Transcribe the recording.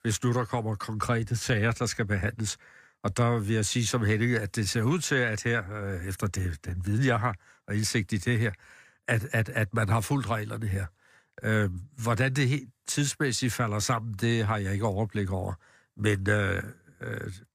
nu der kommer konkrete sager, der skal behandles. Og der vil jeg sige som Henning, at det ser ud til, at her, øh, efter det, den viden, jeg har, og indsigt i det her, at at, at man har fuldt reglerne her. Øh, hvordan det helt tidsmæssigt falder sammen, det har jeg ikke overblik over. Men